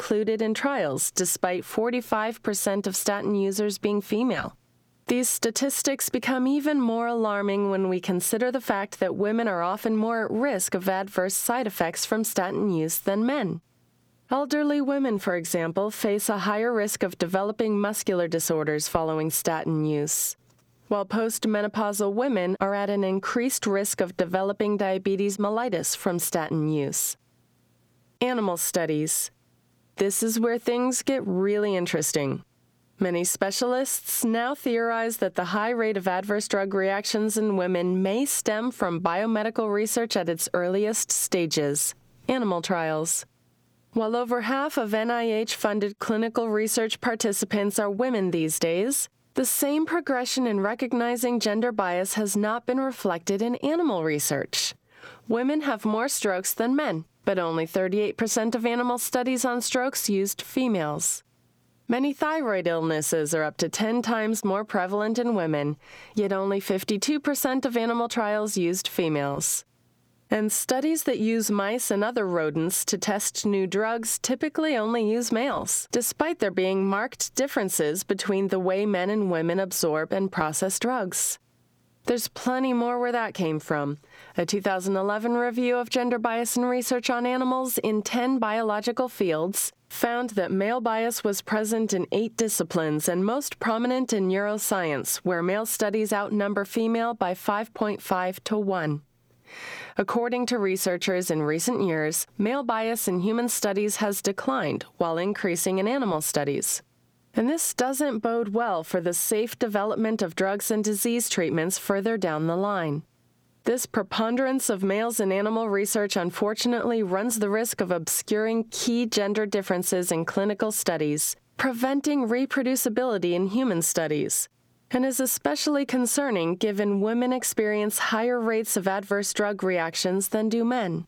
in trials, despite 45% of statin users being female. These statistics become even more alarming when we consider the fact that women are often more at risk of adverse side effects from statin use than men. Elderly women, for example, face a higher risk of developing muscular disorders following statin use, while postmenopausal women are at an increased risk of developing diabetes mellitus from statin use. Animal studies. This is where things get really interesting. Many specialists now theorize that the high rate of adverse drug reactions in women may stem from biomedical research at its earliest stages animal trials. While over half of NIH funded clinical research participants are women these days, the same progression in recognizing gender bias has not been reflected in animal research. Women have more strokes than men. But only 38% of animal studies on strokes used females. Many thyroid illnesses are up to 10 times more prevalent in women, yet only 52% of animal trials used females. And studies that use mice and other rodents to test new drugs typically only use males, despite there being marked differences between the way men and women absorb and process drugs. There's plenty more where that came from. A 2011 review of gender bias in research on animals in 10 biological fields found that male bias was present in eight disciplines and most prominent in neuroscience, where male studies outnumber female by 5.5 to 1. According to researchers in recent years, male bias in human studies has declined while increasing in animal studies. And this doesn't bode well for the safe development of drugs and disease treatments further down the line. This preponderance of males in animal research unfortunately runs the risk of obscuring key gender differences in clinical studies, preventing reproducibility in human studies. And is especially concerning given women experience higher rates of adverse drug reactions than do men.